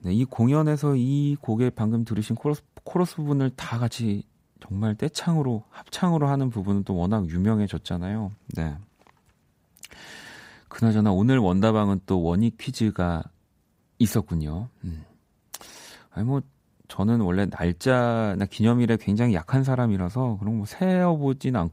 네, 이 공연에서 이 곡의 방금 들으신 코러스, 코러스 부분을 다 같이 정말 떼창으로 합창으로 하는 부분은 또 워낙 유명해졌잖아요. 네. 그나저나 오늘 원다방은 또 원익퀴즈가 있었군요. 음. 아니 뭐 저는 원래 날짜나 기념일에 굉장히 약한 사람이라서 그런 거 세어보진